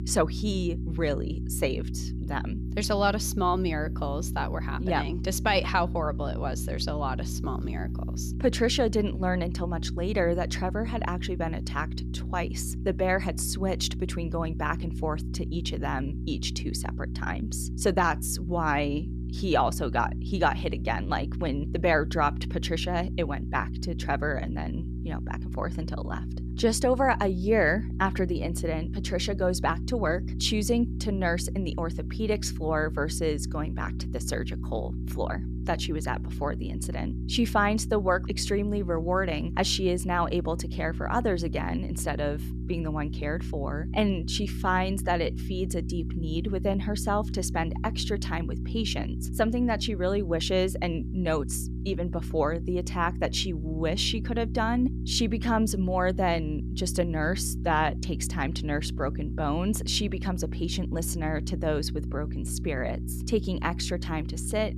So he really saved them. There's a lot of small miracles that were happening. Yep. Despite how horrible it was, there's a lot of small miracles. Patricia didn't learn until much later that Trevor had actually been attacked twice. The bear had switched between going back and forth to each of them, each two separate times. So that's why he also got he got hit again like when the bear dropped patricia it went back to trevor and then you know back and forth until it left just over a year after the incident patricia goes back to work choosing to nurse in the orthopedics floor versus going back to the surgical floor that she was at before the incident she finds the work extremely rewarding as she is now able to care for others again instead of being the one cared for and she finds that it feeds a deep need within herself to spend extra time with patients something that she really wishes and notes even before the attack that she wished she could have done she becomes more than just a nurse that takes time to nurse broken bones she becomes a patient listener to those with broken spirits taking extra time to sit